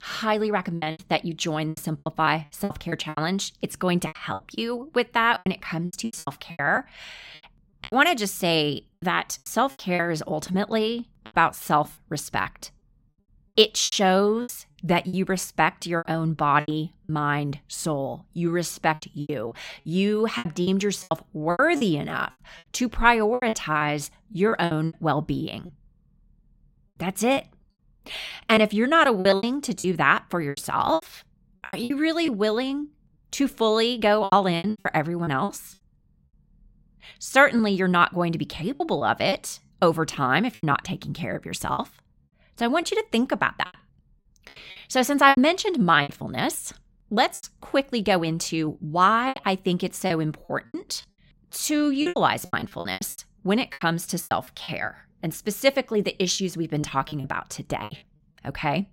highly recommend that you join the Simplify Self Care Challenge. It's going to help you with that when it comes to self care. I want to just say that self care is ultimately about self respect. It shows that you respect your own body, mind, soul. You respect you. You have deemed yourself worthy enough to prioritize your own well being. That's it. And if you're not a willing to do that for yourself, are you really willing to fully go all in for everyone else? Certainly, you're not going to be capable of it over time if you're not taking care of yourself. So I want you to think about that. So, since I've mentioned mindfulness, let's quickly go into why I think it's so important to utilize mindfulness when it comes to self care and specifically the issues we've been talking about today. Okay.